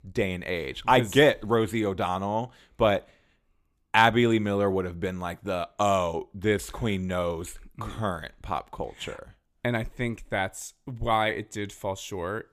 day and age. I get Rosie O'Donnell, but abby lee miller would have been like the oh this queen knows current pop culture and i think that's why it did fall short